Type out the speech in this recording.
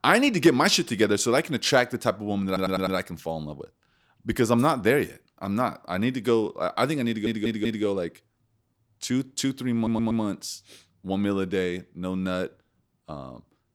i I need to get my shit together so that i can attract the type of woman that i can fall in love with because i'm not there yet i'm not i need to go i think i need to go like two two three months one meal a day no nut um,